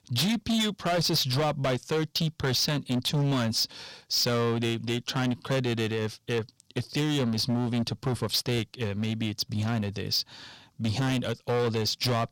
GPU prices dropped by 30% in two months. So they, they're trying to credit it if, if, Ethereum is moving to proof of stake. Uh, maybe it's behind this, behind all this